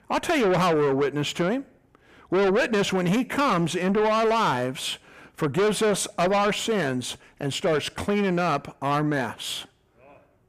tell you how we're a witness to Him. We're a witness when He comes into our lives, forgives us of our sins, and starts cleaning up our mess.